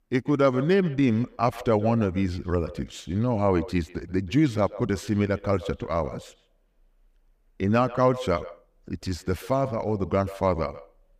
he could have named him after one of his relatives. You know how it is. The, the Jews have got a similar culture to ours. In our culture, it is the father or the grandfather